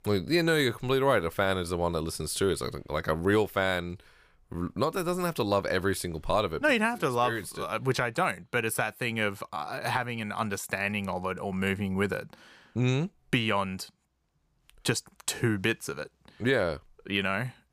What? Well, you yeah, know, you're completely right. A fan is the one that listens to it. It's like, like a real fan, not that it doesn't have to love every single part of it. No, you would have to love, it. which I don't. But it's that thing of uh, having an understanding of it or moving with it mm-hmm. beyond just two bits of it. Yeah. You know?